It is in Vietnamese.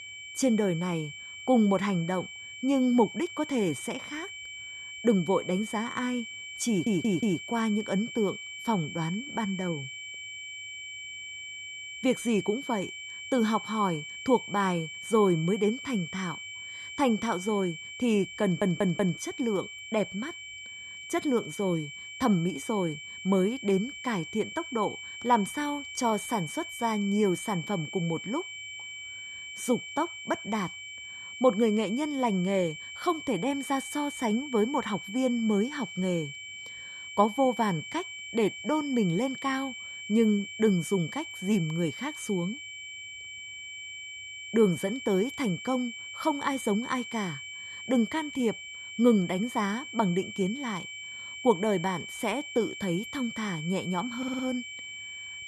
trên đời này cùng một hành động nhưng mục đích có thể sẽ khác đừng vội đánh giá ai chỉ qua những ấn tượng phỏng đoán ban đầu việc gì cũng vậy từ học hỏi, thuộc bài rồi mới đến thành thạo. Thành thạo rồi thì cần chất lượng đẹp mắt. Chất lượng rồi, thẩm mỹ rồi mới đến cải thiện tốc độ, làm sao cho sản xuất ra nhiều sản phẩm cùng một lúc. Dục tốc bất đạt. Một người nghệ nhân lành nghề không thể đem ra so sánh với một học viên mới học nghề. Có vô vàn cách để đôn mình lên cao, nhưng đừng dùng cách dìm người khác xuống. Đường dẫn tới thành công, không ai giống ai cả. Đừng can thiệp, ngừng đánh giá bằng định kiến lại. Cuộc đời bạn sẽ tự thấy thông thả nhẹ nhõm hơn.